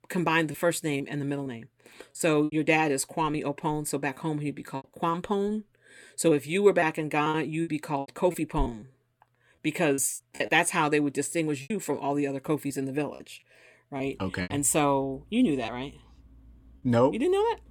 combine the first name and the middle name. So your dad is Kwame O'Pone. So back home, he'd be called Kwampone. So if you were back in Ghana, you'd be called Kofi Pone because that, that's how they would distinguish you from all the other Kofis in the village right okay and so you knew that right no nope. you didn't know that